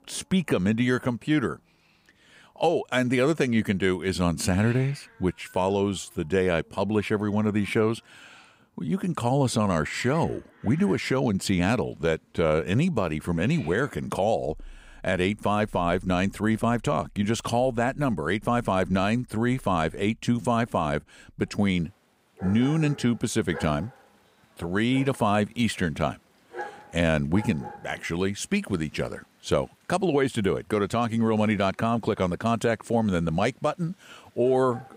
speak them into your computer. Oh, and the other thing you can do is on Saturdays, which follows the day I publish every one of these shows, well, you can call us on our show. We do a show in Seattle that uh, anybody from anywhere can call at 855 935 Talk. You just call that number, 855 935 8255, between noon and 2 Pacific Time, 3 to 5 Eastern Time. And we can actually speak with each other. So, a couple of ways to do it go to talkingrealmoney.com, click on the contact form, and then the mic button, or